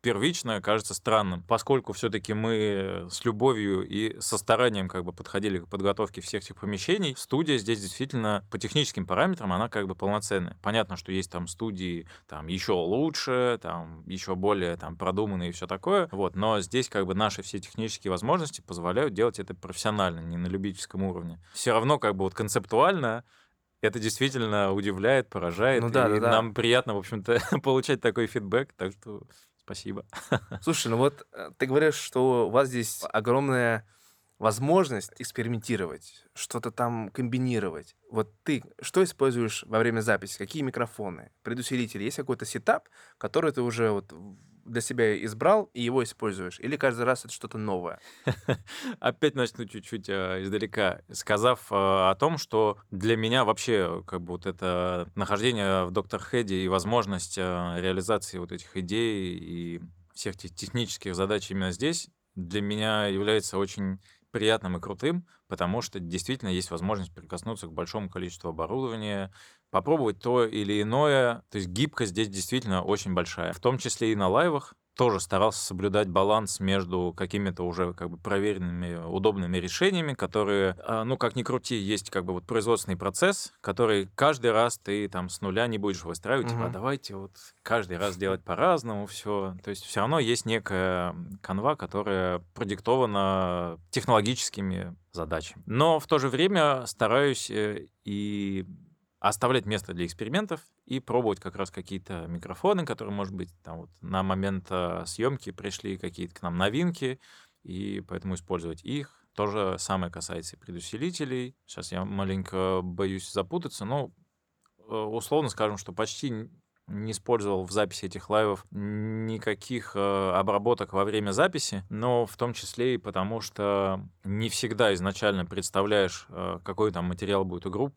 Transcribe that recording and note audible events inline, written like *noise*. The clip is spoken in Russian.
первично кажется странным, поскольку все-таки мы с любовью и со старанием как бы подходили к подготовке всех этих помещений. Студия здесь действительно по техническим параметрам она как бы полноценная. Понятно, что есть там студии там еще лучше, там еще более там продуманные и все такое. Вот, но здесь как бы наши все технические возможности позволяют делать это профессионально, не на любительском уровне. Все равно как бы вот концептуально это действительно удивляет, поражает, ну, да, и да, да, нам да. приятно в общем-то получать такой фидбэк, так что Спасибо. Слушай, ну вот ты говоришь, что у вас здесь огромная возможность экспериментировать, что-то там комбинировать. Вот ты что используешь во время записи? Какие микрофоны? Предусилители? Есть какой-то сетап, который ты уже вот для себя избрал и его используешь или каждый раз это что-то новое *laughs* опять начну чуть-чуть а, издалека сказав а, о том что для меня вообще как бы вот это нахождение в доктор хеде и возможность а, реализации вот этих идей и всех тех, технических задач именно здесь для меня является очень приятным и крутым, потому что действительно есть возможность прикоснуться к большому количеству оборудования, попробовать то или иное. То есть гибкость здесь действительно очень большая. В том числе и на лайвах тоже старался соблюдать баланс между какими-то уже как бы проверенными, удобными решениями, которые, ну, как ни крути, есть как бы вот производственный процесс, который каждый раз ты там с нуля не будешь выстраивать, угу. типа, а давайте вот каждый раз делать по-разному все. То есть все равно есть некая канва, которая продиктована технологическими задачами. Но в то же время стараюсь и оставлять место для экспериментов и пробовать как раз какие-то микрофоны, которые, может быть, там вот на момент съемки пришли какие-то к нам новинки, и поэтому использовать их. То же самое касается и предусилителей. Сейчас я маленько боюсь запутаться, но условно скажем, что почти не использовал в записи этих лайвов никаких э, обработок во время записи, но в том числе и потому что не всегда изначально представляешь э, какой там материал будет у